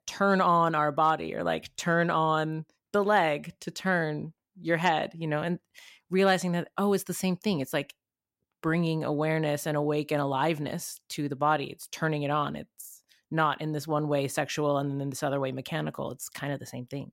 turn on our body or like turn on the leg to turn your head you know and realizing that oh it's the same thing it's like Bringing awareness and awake and aliveness to the body. It's turning it on. It's not in this one way sexual and then this other way mechanical. It's kind of the same thing.